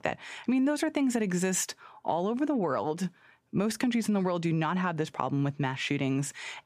that, I mean, those are things that exist all over the world. Most countries in the world do not have this problem with mass shootings,